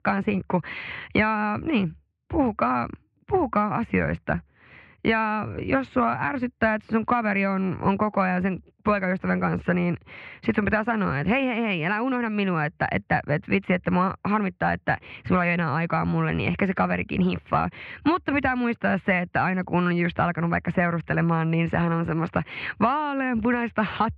sinkku. Ja niin, puhukaa, puhukaa asioista. Ja jos sua ärsyttää, että sun kaveri on, on koko ajan sen poikaystävän kanssa, niin sitten sun pitää sanoa, että hei hei hei, älä unohda minua, että, että, että vitsi, että mua harmittaa, että sulla ei ole enää aikaa mulle, niin ehkä se kaverikin hiffaa. Mutta pitää muistaa se, että aina kun on just alkanut vaikka seurustelemaan, niin sehän on semmoista vaaleanpunaista